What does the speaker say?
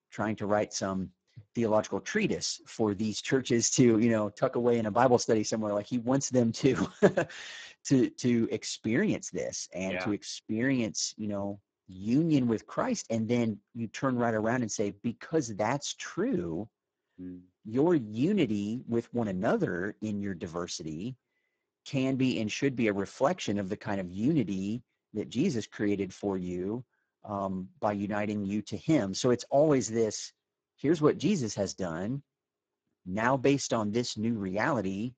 trying to write some theological treatise for these churches to you know tuck away in a bible study somewhere like he wants them to to to experience this and yeah. to experience you know Union with Christ, and then you turn right around and say, Because that's true, mm-hmm. your unity with one another in your diversity can be and should be a reflection of the kind of unity that Jesus created for you um, by uniting you to Him. So it's always this here's what Jesus has done. Now, based on this new reality,